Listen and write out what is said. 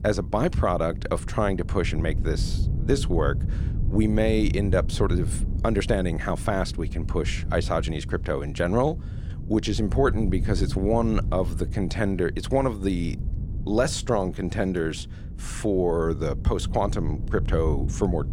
As a byproduct of trying to push and make this this work, we may end up sort of understanding how fast we can push isogenies crypto in general, which is important because it's one of the contender. It's one of the less strong contenders for the post quantum crypto for more